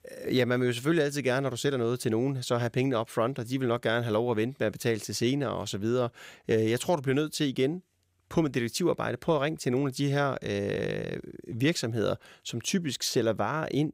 ja, man vil jo selvfølgelig altid gerne, når du sætter noget til nogen, så have pengene op front, og de vil nok gerne have lov at vente med at betale til senere osv. Jeg tror, du bliver nødt til igen på med detektivarbejde. Prøv at ringe til nogle af de her øh, virksomheder, som typisk sælger varer ind